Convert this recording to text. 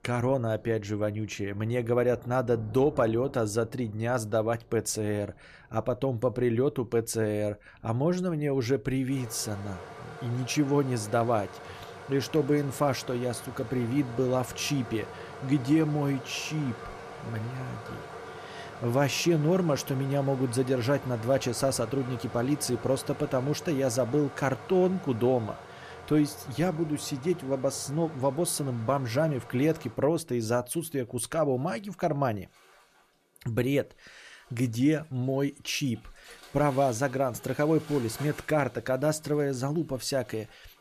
Корона, опять же, вонючая. Мне говорят, надо до полета за три дня сдавать ПЦР, а потом по прилету ПЦР. А можно мне уже привиться на и ничего не сдавать? И чтобы инфа, что я, сука, привид, была в чипе. Где мой чип? Мляди, вообще норма, что меня могут задержать на два часа сотрудники полиции просто потому, что я забыл картонку дома. То есть я буду сидеть в обоссанном бомжами в клетке просто из-за отсутствия куска бумаги в кармане. Бред, где мой чип? Права, загран, страховой полис, медкарта, кадастровая залупа всякая.